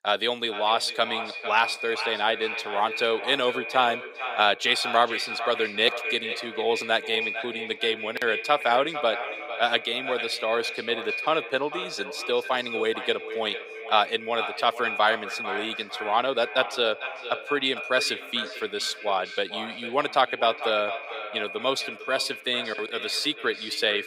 Uh, the only loss coming last Thursday night in Toronto in overtime. Uh, Jason Robertson's brother Nick getting two goals in that game, including the game winner. A tough outing, but. A game where the stars committed a ton of penalties and still finding a way to get a point uh, in one of the tougher environments in the league in Toronto. That that's a, a pretty impressive feat for this squad. But you you want to talk about the you know the most impressive thing or, or the secret you say